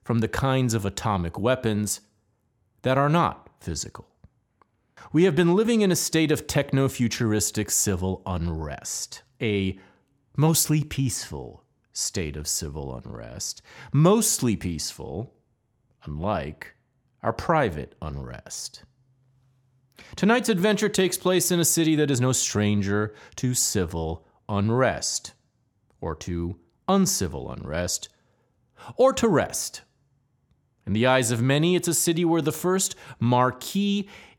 from the kinds of atomic weapons that are not physical. We have been living in a state of techno futuristic civil unrest, a mostly peaceful state of civil unrest mostly peaceful unlike our private unrest tonight's adventure takes place in a city that is no stranger to civil unrest or to uncivil unrest or to rest in the eyes of many it's a city where the first marquee